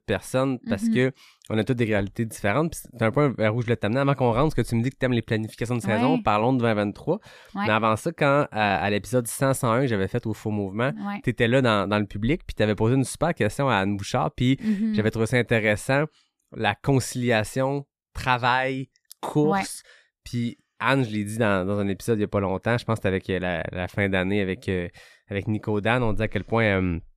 personnes parce mm-hmm. que on a toutes des réalités différentes puis c'est un point vers où je voulais t'amener avant qu'on rentre parce que tu me dis que tu aimes les planifications de saison ouais. parlons de 2023 ouais. mais avant ça quand euh, à l'épisode 101 j'avais fait au faux mouvement ouais. tu étais là dans, dans le public puis avais posé une super question à Anne Bouchard puis mm-hmm. j'avais trouvé ça intéressant la conciliation travail, course, ouais. puis Anne je l'ai dit dans, dans un épisode il y a pas longtemps, je pense que avec la, la fin d'année avec euh, avec Nico Dan, on disait à quel point